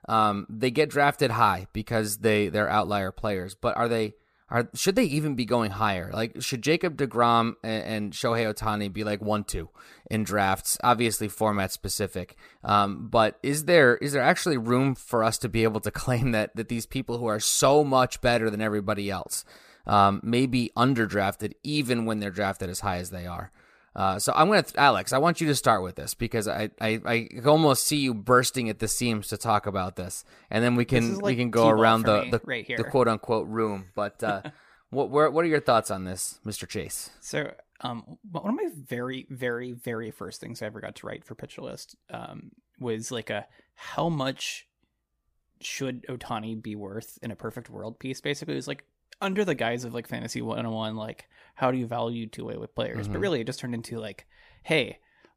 they get drafted high because they they're outlier players, but are they? Are, should they even be going higher? Like, should Jacob deGrom and, and Shohei Otani be like 1-2 in drafts? Obviously format specific. Um, but is there, is there actually room for us to be able to claim that, that these people who are so much better than everybody else um, may be underdrafted even when they're drafted as high as they are? Uh, so I'm going to th- Alex. I want you to start with this because I, I I almost see you bursting at the seams to talk about this, and then we can like we can go around the the, right here. the quote unquote room. But uh what what are your thoughts on this, Mr. Chase? So um one of my very very very first things I ever got to write for pitch List um, was like a how much should Otani be worth in a perfect world piece. Basically, it was like under the guise of like fantasy one-on-one, like how do you value two way with players? Mm-hmm. But really it just turned into like, Hey,